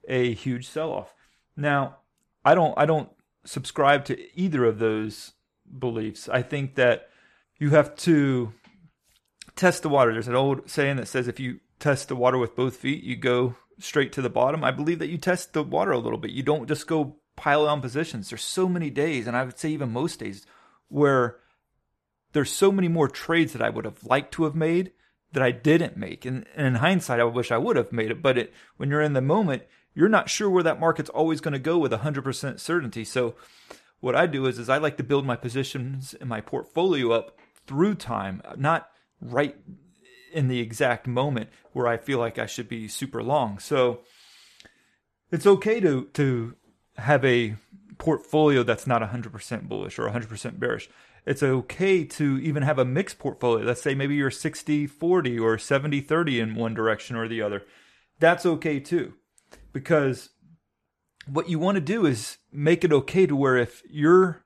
a huge sell-off. Now, I don't I don't subscribe to either of those beliefs. I think that you have to test the water. There's an old saying that says if you test the water with both feet, you go straight to the bottom i believe that you test the water a little bit you don't just go pile on positions there's so many days and i would say even most days where there's so many more trades that i would have liked to have made that i didn't make and in hindsight i wish i would have made it but it, when you're in the moment you're not sure where that market's always going to go with 100% certainty so what i do is, is i like to build my positions and my portfolio up through time not right in the exact moment where I feel like I should be super long. So it's okay to to have a portfolio that's not 100% bullish or 100% bearish. It's okay to even have a mixed portfolio. Let's say maybe you're 60/40 or 70/30 in one direction or the other. That's okay too. Because what you want to do is make it okay to where if you're